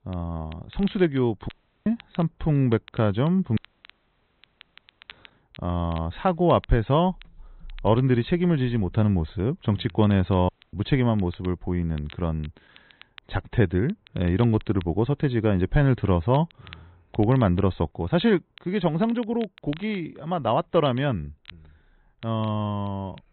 어 성수대교 붕괴, 삼풍백화점 붕괴, 어 사고 앞에서 어른들이 책임을 지지 못하는 모습, 정치권에서 무책임한 모습을 보이는 그런 작태들. 예, 이런 것들을 보고 서태지가 이제 팬을 들어서 곡을 만들었었고 사실 그게 정상적으로 곡이 아마 나왔더라면